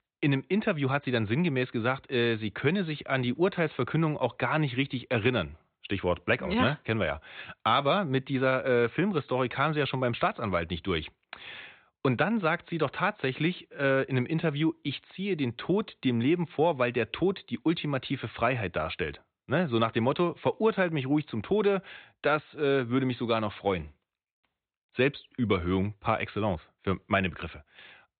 In einem Interview hat sie dann sinngemäß gesagt, äh, sie könne sich an die Urteilsverkündung auch gar nicht richtig erinnern. Stichwort Blackout, ja. ne? Kennen wir ja. Aber mit dieser äh, Filmrestory kam sie ja schon beim Staatsanwalt nicht durch. Und dann sagt sie doch tatsächlich äh, in einem Interview, ich ziehe den Tod dem Leben vor, weil der Tod die ultimative Freiheit darstellt. Ne? So nach dem Motto, verurteilt mich ruhig zum Tode, das äh, würde mich sogar noch freuen. Selbstüberhöhung par excellence für meine Begriffe.